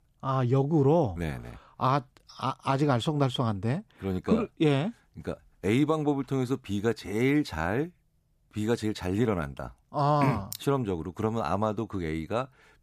아 역으로. 네네. 아, 아 아직 알쏭달쏭한데. 그러니까 그, 예. 그니까 A 방법을 통해서 B가 제일 잘 B가 제일 잘 일어난다. 아. 음, 실험적으로. 그러면 아마도 그 A가